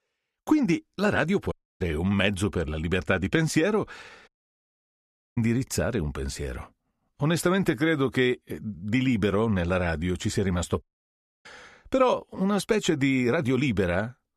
Quindi la radio può essere un mezzo per la libertà di pensiero, indirizzare un pensiero. Onestamente credo che di libero nella radio ci sia rimasto Però una specie di radio libera,